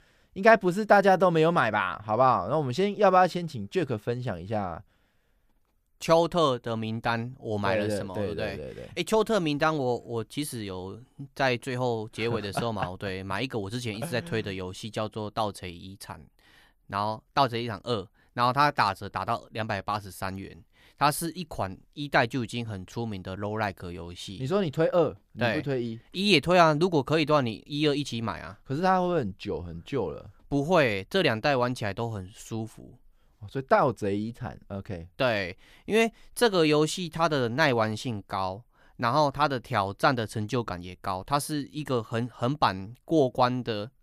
，应该不是大家都没有买吧？好不好？那我们先要不要先请 j 克 c k 分享一下？丘特的名单，我买了什么，对,对,对,对,对不对？哎，丘特名单我，我我其实有在最后结尾的时候嘛，我对，买一个我之前一直在推的游戏叫做《盗贼遗产》，然后《盗贼一场二》，然后它打折打到两百八十三元，它是一款一代就已经很出名的 Roll i k e 游戏。你说你推二，你不推一？一也推啊，如果可以的话，你一二一起买啊。可是它会不会很久很旧了？不会，这两代玩起来都很舒服。所以盗贼遗产，OK，对，因为这个游戏它的耐玩性高。然后它的挑战的成就感也高，它是一个很横横版过关的